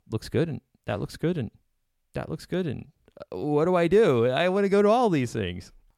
looks good, and that looks good, and that looks good, and what do I do? I want to go to all these things."